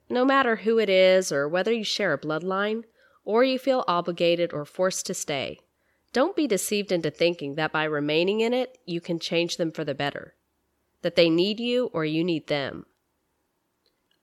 no matter who it is or whether you share a bloodline or you feel obligated or forced to stay, don't be deceived into thinking that by remaining in it you can change them for the better, that they need you or you need them.